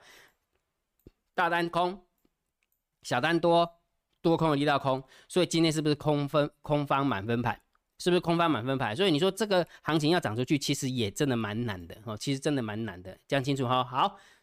、啊，大单空，小单多，多空一道空，所以今天是不是空分空方满分盘？是不是空方满分盘？所以你说这个行情要涨出去，其实也真的蛮难的哦，其实真的蛮难的，讲清楚哈、哦。好